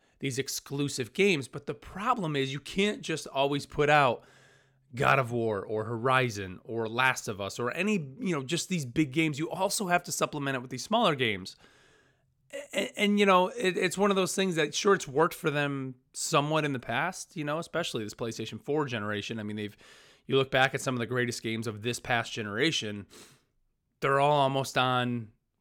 these exclusive games. But the problem is, you can't just always put out God of War or Horizon or Last of Us or any, you know, just these big games. You also have to supplement it with these smaller games. And, and, you know, it, it's one of those things that sure it's worked for them somewhat in the past, you know, especially this PlayStation 4 generation. I mean, they've, you look back at some of the greatest games of this past generation, they're all almost on